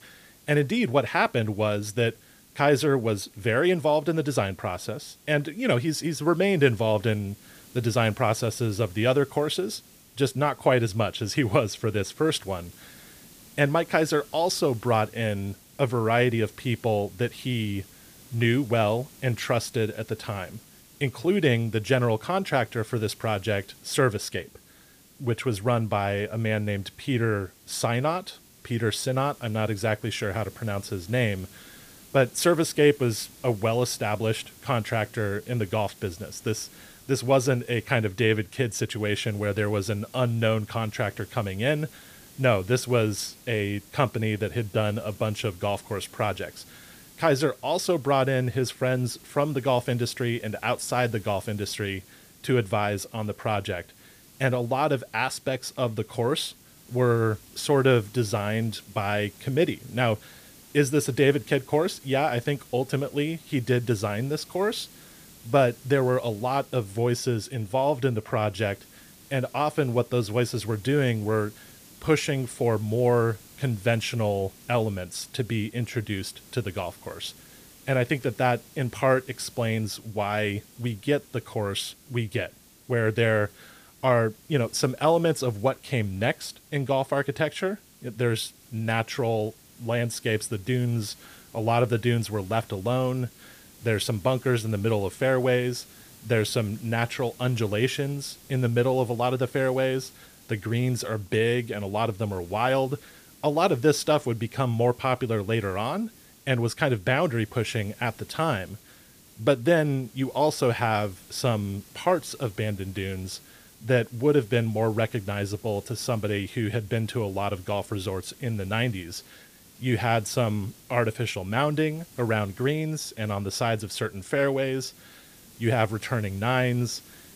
and Indeed, what happened was that Kaiser was very involved in the design process, and you know he's he's remained involved in the design processes of the other courses, just not quite as much as he was for this first one. And Mike Kaiser also brought in a variety of people that he knew well and trusted at the time, including the general contractor for this project, servicescape which was run by a man named Peter Sinot. Peter Sinot, I'm not exactly sure how to pronounce his name, but Serviscape was a well-established contractor in the golf business. This this wasn't a kind of David Kidd situation where there was an unknown contractor coming in. No, this was a company that had done a bunch of golf course projects. Kaiser also brought in his friends from the golf industry and outside the golf industry to advise on the project. And a lot of aspects of the course were sort of designed by committee. Now, is this a David Kidd course? Yeah, I think ultimately he did design this course, but there were a lot of voices involved in the project. And often what those voices were doing were, pushing for more conventional elements to be introduced to the golf course. And I think that that in part explains why we get the course we get where there are, you know, some elements of what came next in golf architecture. There's natural landscapes, the dunes, a lot of the dunes were left alone. There's some bunkers in the middle of fairways, there's some natural undulations in the middle of a lot of the fairways. The greens are big and a lot of them are wild. A lot of this stuff would become more popular later on and was kind of boundary pushing at the time. But then you also have some parts of Bandon Dunes that would have been more recognizable to somebody who had been to a lot of golf resorts in the 90s. You had some artificial mounding around greens and on the sides of certain fairways, you have returning nines.